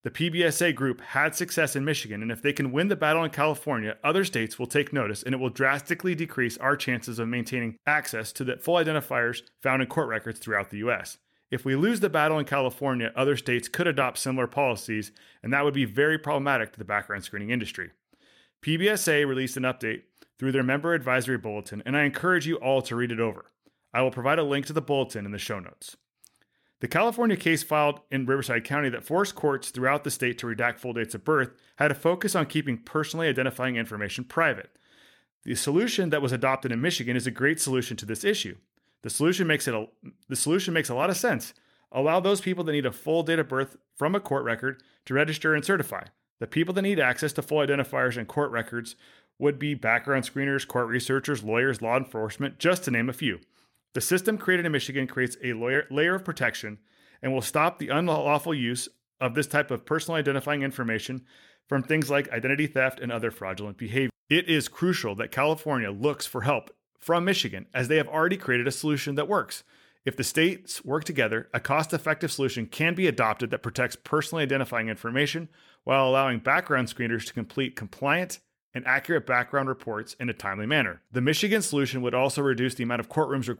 The PBSA group had success in Michigan, and if they can win the battle in California, other states will take notice and it will drastically decrease our chances of maintaining access to the full identifiers found in court records throughout the U.S. If we lose the battle in California, other states could adopt similar policies, and that would be very problematic to the background screening industry. PBSA released an update through their member advisory bulletin, and I encourage you all to read it over. I will provide a link to the bulletin in the show notes. The California case filed in Riverside County that forced courts throughout the state to redact full dates of birth had a focus on keeping personally identifying information private. The solution that was adopted in Michigan is a great solution to this issue. The solution, makes it a, the solution makes a lot of sense. Allow those people that need a full date of birth from a court record to register and certify. The people that need access to full identifiers and court records would be background screeners, court researchers, lawyers, law enforcement, just to name a few. The system created in Michigan creates a layer of protection and will stop the unlawful use of this type of personal identifying information from things like identity theft and other fraudulent behavior. It is crucial that California looks for help from Michigan as they have already created a solution that works. If the states work together, a cost effective solution can be adopted that protects personal identifying information while allowing background screeners to complete compliant. And accurate background reports in a timely manner. The Michigan solution would also reduce the amount of courtrooms